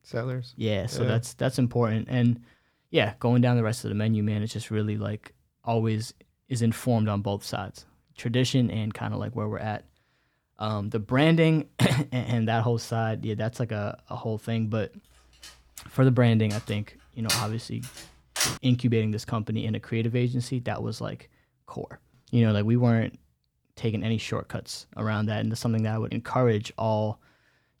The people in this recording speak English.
sellers. Yeah. So yeah. that's that's important. And yeah, going down the rest of the menu, man, it's just really like always is informed on both sides, tradition and kind of like where we're at. Um, the branding and that whole side, yeah, that's like a, a whole thing. But for the branding, I think, you know, obviously incubating this company in a creative agency that was like core, you know, like we weren't taking any shortcuts around that and it's something that I would encourage all,